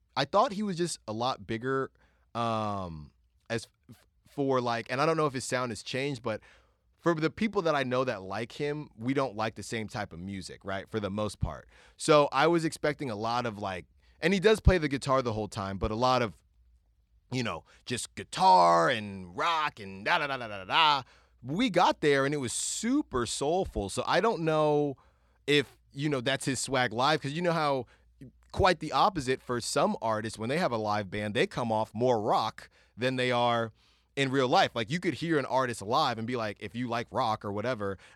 i thought he was just a lot bigger um as f- for like and i don't know if his sound has changed but for the people that i know that like him we don't like the same type of music right for the most part so i was expecting a lot of like and he does play the guitar the whole time but a lot of you know, just guitar and rock and da da da da da da. We got there and it was super soulful. So I don't know if, you know, that's his swag live because you know how quite the opposite for some artists when they have a live band, they come off more rock than they are in real life. Like you could hear an artist live and be like, if you like rock or whatever